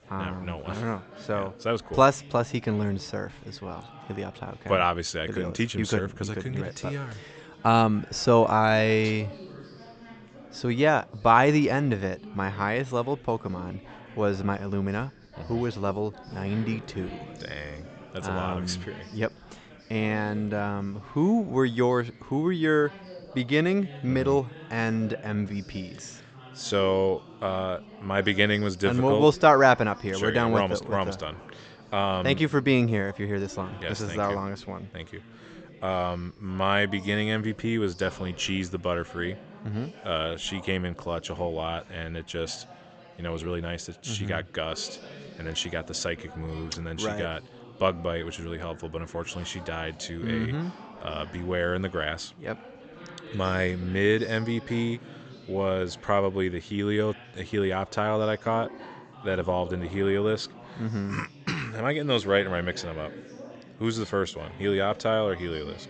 no, um, no one. I don't know. So, yeah. so that was cool. Plus, plus, he can learn to Surf as well, Helioptile. but obviously, I couldn't teach him Surf because I couldn't get a TR. Um. So I. So yeah, by the end of it, my highest level Pokemon was my Illumina, who was level ninety two. Dang, that's a lot of experience. Yep. And um, who were your who were your beginning, middle, and mm-hmm. MVPs? So uh, my beginning was difficult. And we'll, we'll start wrapping up here. We're done We're almost done. Thank you for being here, if you're here this long. Yes, this is our you. longest one. Thank you. Um, my beginning MVP was definitely Cheese the Butterfree. Mm-hmm. Uh, she came in clutch a whole lot. And it just you know was really nice that she mm-hmm. got Gust. And then she got the psychic moves. And then she right. got... Bug bite, which is really helpful, but unfortunately, she died to mm-hmm. a uh, beware in the grass. Yep. My mid MVP was probably the helio, the helioptile that I caught that evolved into heliolisk. Mm-hmm. am I getting those right or am I mixing them up? Who's the first one, helioptile or